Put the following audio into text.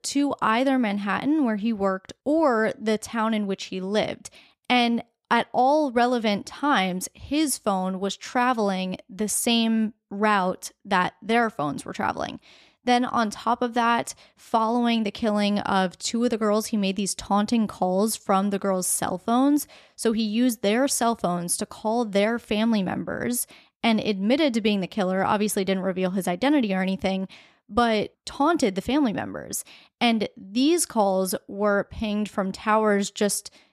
to either Manhattan where he worked or the town in which he lived. And at all relevant times, his phone was traveling the same route that their phones were traveling. Then, on top of that, following the killing of two of the girls, he made these taunting calls from the girls' cell phones. So, he used their cell phones to call their family members and admitted to being the killer, obviously, didn't reveal his identity or anything, but taunted the family members. And these calls were pinged from towers just